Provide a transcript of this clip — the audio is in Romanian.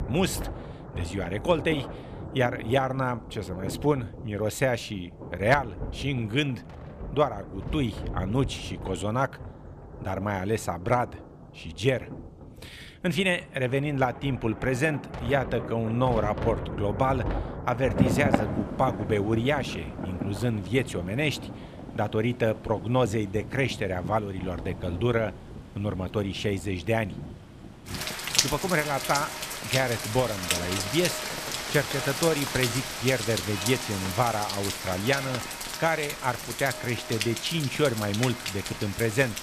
must de ziua recoltei, iar iarna, ce să mai spun, mirosea și real și în gând doar a gutui, a nuci și cozonac, dar mai ales a brad și ger. În fine, revenind la timpul prezent, iată că un nou raport global avertizează cu pagube uriașe, incluzând vieți omenești, datorită prognozei de creștere a valorilor de căldură în următorii 60 de ani. După cum relata Garrett Borum de la SBS, Cercetătorii prezic pierderi de vieți în vara australiană, care ar putea crește de 5 ori mai mult decât în prezent,